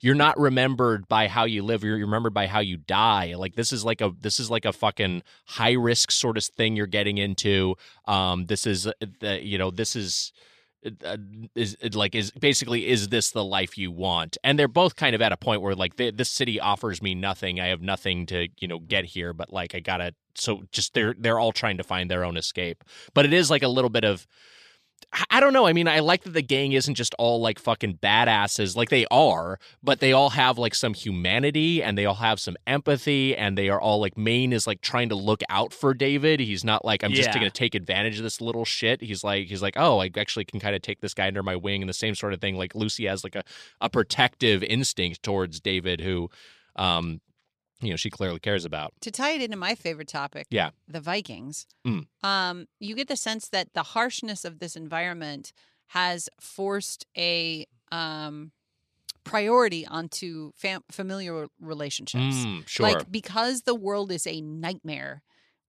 you're not remembered by how you live, you're remembered by how you die. Like this is like a this is like a fucking high risk sort of thing you're getting into. Um, this is the, you know this is. Is like is basically is this the life you want? And they're both kind of at a point where like this city offers me nothing. I have nothing to you know get here, but like I gotta. So just they're they're all trying to find their own escape. But it is like a little bit of. I don't know. I mean, I like that the gang isn't just all like fucking badasses. Like, they are, but they all have like some humanity and they all have some empathy. And they are all like, Maine is like trying to look out for David. He's not like, I'm yeah. just going to take advantage of this little shit. He's like, he's like, oh, I actually can kind of take this guy under my wing. And the same sort of thing. Like, Lucy has like a, a protective instinct towards David, who, um, you know she clearly cares about. To tie it into my favorite topic, yeah, the Vikings. Mm. Um, you get the sense that the harshness of this environment has forced a um priority onto fam- familiar relationships. Mm, sure. Like because the world is a nightmare.